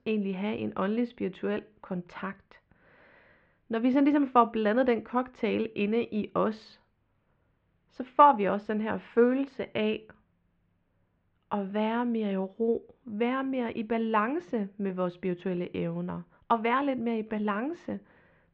egentlig have en åndelig spirituel kontakt. Når vi sådan ligesom får blandet den cocktail inde i os, så får vi også den her følelse af, at være mere i ro, være mere i balance med vores spirituelle evner, og være lidt mere i balance